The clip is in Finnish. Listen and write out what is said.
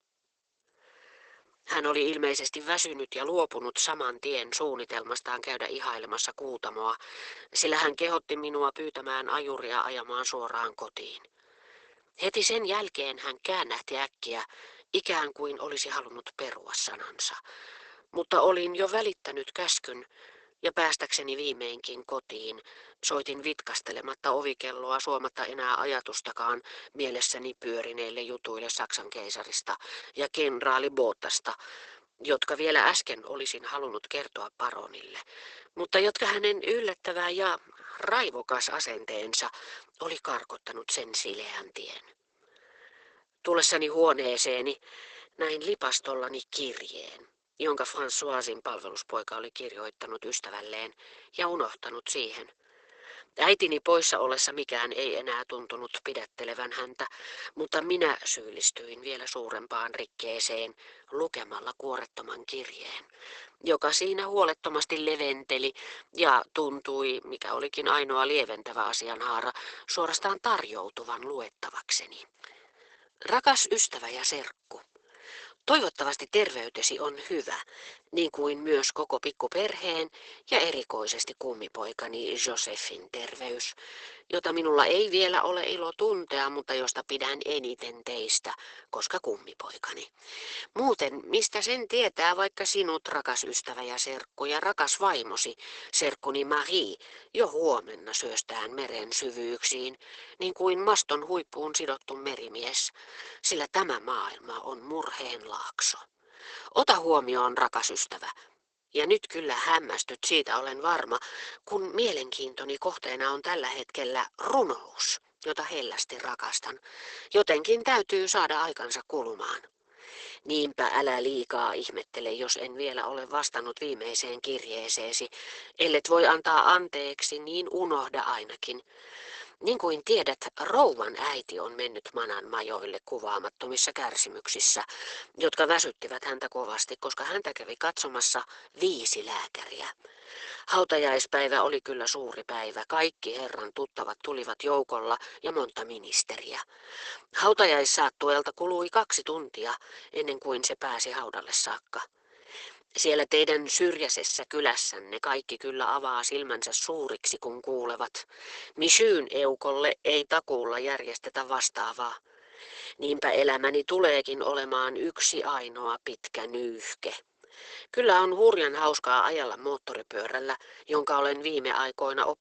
Hän oli ilmeisesti väsynyt ja luopunut saman tien suunnitelmastaan käydä ihailemassa kuutamoa, sillä hän kehotti minua pyytämään ajuria ajamaan suoraan kotiin. Heti sen jälkeen hän käännähti äkkiä Ikään kuin olisi halunnut perua sanansa, mutta olin jo välittänyt käskyn ja päästäkseni viimeinkin kotiin, soitin vitkastelematta ovikelloa, suomatta enää ajatustakaan mielessäni pyörineille jutuille Saksan keisarista ja kenraali Bootasta, jotka vielä äsken olisin halunnut kertoa paronille, mutta jotka hänen yllättävää ja raivokas asenteensa oli karkottanut sen sileän tien. Tullessani huoneeseeni näin lipastollani kirjeen, jonka Françoisin palveluspoika oli kirjoittanut ystävälleen ja unohtanut siihen. Äitini poissa ollessa mikään ei enää tuntunut pidättelevän häntä, mutta minä syyllistyin vielä suurempaan rikkeeseen lukemalla kuorettoman kirjeen, joka siinä huolettomasti leventeli ja tuntui, mikä olikin ainoa lieventävä asianhaara, suorastaan tarjoutuvan luettavakseni. Rakas ystävä ja serkku, toivottavasti terveytesi on hyvä, niin kuin myös koko pikkuperheen ja erikoisesti kummipoikani Josefin terveys jota minulla ei vielä ole ilo tuntea, mutta josta pidän eniten teistä, koska kummipoikani. Muuten, mistä sen tietää vaikka sinut, rakas ystävä ja serkku ja rakas vaimosi, serkkuni Marie, jo huomenna syöstään meren syvyyksiin, niin kuin maston huipuun sidottu merimies, sillä tämä maailma on murheen laakso. Ota huomioon, rakas ystävä, ja nyt kyllä hämmästyt siitä olen varma, kun mielenkiintoni kohteena on tällä hetkellä runous, jota hellästi rakastan. Jotenkin täytyy saada aikansa kulumaan. Niinpä älä liikaa ihmettele, jos en vielä ole vastannut viimeiseen kirjeeseesi, ellet voi antaa anteeksi, niin unohda ainakin. Niin kuin tiedät, rouvan äiti on mennyt Manan majoille kuvaamattomissa kärsimyksissä, jotka väsyttivät häntä kovasti, koska häntä kävi katsomassa viisi lääkäriä. Hautajaispäivä oli kyllä suuri päivä. Kaikki herran tuttavat tulivat joukolla ja monta ministeriä. Hautajaissaattuelta kului kaksi tuntia ennen kuin se pääsi haudalle saakka. Siellä teidän syrjäsessä kylässänne kaikki kyllä avaa silmänsä suuriksi, kun kuulevat. Misyyn eukolle ei takuulla järjestetä vastaavaa. Niinpä elämäni tuleekin olemaan yksi ainoa pitkä nyyhke. Kyllä on hurjan hauskaa ajella moottoripyörällä, jonka olen viime aikoina